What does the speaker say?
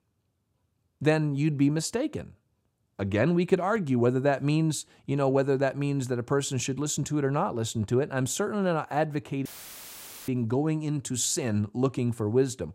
then you'd be mistaken. Again, we could argue whether that means, you know, whether that means that a person should listen to it or not listen to it. I'm certainly not advocating going into sin looking for wisdom.